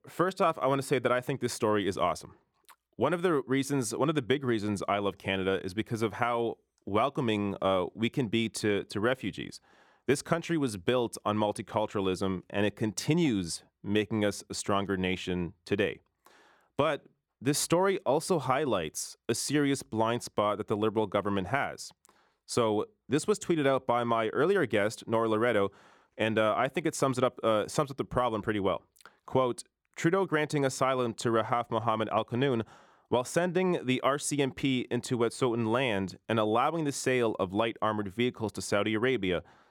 first off, I want to say that I think this story is awesome. One of the reasons, one of the big reasons I love Canada is because of how welcoming uh, we can be to, to refugees. This country was built on multiculturalism and it continues making us a stronger nation today. But this story also highlights a serious blind spot that the Liberal government has. So this was tweeted out by my earlier guest, Nora Loretto, and uh, I think it sums it up, uh, sums up the problem pretty well. Quote. Trudeau granting asylum to Rahaf Mohammed Al Khanoon while sending the RCMP into Wet'suwet'en land and allowing the sale of light armored vehicles to Saudi Arabia